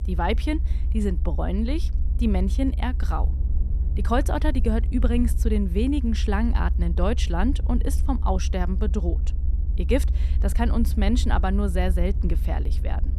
Die Weibchen, die sind bräunlich, die Männchen eher grau. Die Kreuzotter, die gehört übrigens zu den wenigen Schlangenarten in Deutschland und ist vom Aussterben bedroht. Ihr Gift, das kann uns Menschen aber nur sehr selten gefährlich werden.